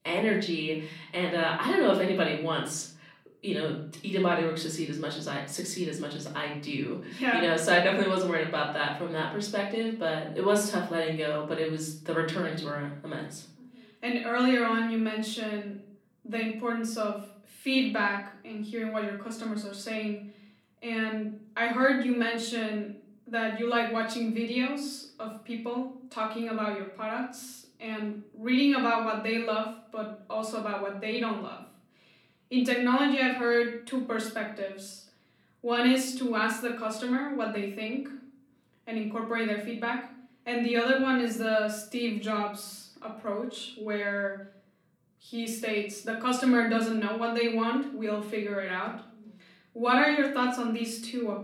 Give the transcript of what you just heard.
energy and uh, i don't know if anybody wants you know eat and body Works succeed as much as i succeed as much as i do yeah. you know so i definitely wasn't worried about that from that perspective but it was tough letting go but it was the returns were immense and earlier on, you mentioned the importance of feedback and hearing what your customers are saying. And I heard you mention that you like watching videos of people talking about your products and reading about what they love, but also about what they don't love. In technology, I've heard two perspectives one is to ask the customer what they think and incorporate their feedback. And the other one is the Steve Jobs approach where he states the customer doesn't know what they want, we'll figure it out. Mm-hmm. What are your thoughts on these two